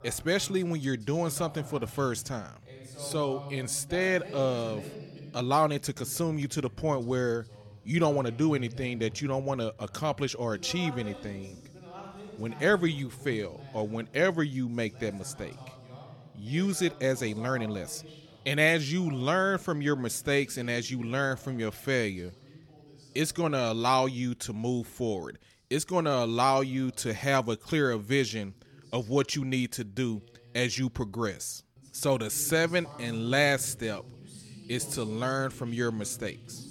especially when you're doing something for the first time. So instead of allowing it to consume you to the point where you don't want to do anything, that you don't want to accomplish or achieve anything, whenever you fail or whenever you make that mistake, use it as a learning lesson. And as you learn from your mistakes and as you learn from your failure, it's going to allow you to move forward. It's going to allow you to have a clearer vision of what you need to do as you progress. So, the seventh and last step is to learn from your mistakes.